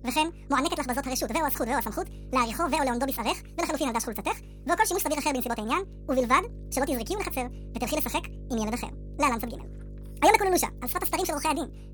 וכן, מוענקת לך בזאת הרשות, ואו הזכות, ואו הסמכות, להעריכו ואו לעונדו בשערך, ולחלופין על דש חולצתך, ואו כל שימוש סביר אחר בנסיבות העניין, ובלבד שלא תזרקי ולחצר, ותלכי לשחק עם ילד אחר. להלן צד ג היום בקולולושה, על שפת הסתרים של עורכי הדין,